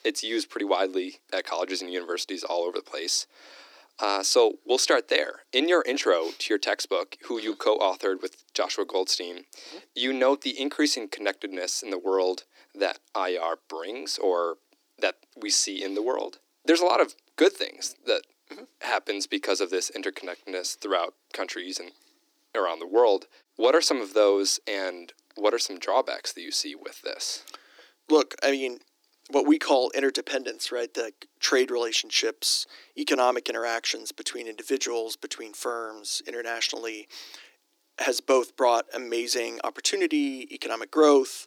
it's used pretty widely at colleges and universities all over the place. Uh, so we'll start there. In your intro to your textbook, who mm-hmm. you co-authored with Joshua Goldstein, mm-hmm. you note the increasing connectedness in the world that IR brings or that we see in the world there's a lot of good things that mm-hmm. happens because of this interconnectedness throughout countries and around the world what are some of those and what are some drawbacks that you see with this look i mean what we call interdependence right the trade relationships economic interactions between individuals between firms internationally has both brought amazing opportunity economic growth